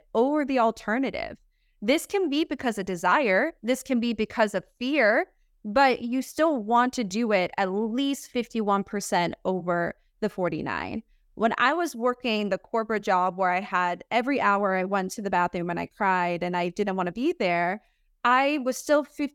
over the alternative. This can be because of desire. This can be because of fear, but you still want to do it at least 51% over the 49. When I was working the corporate job where I had every hour I went to the bathroom and I cried and I didn't want to be there, I was still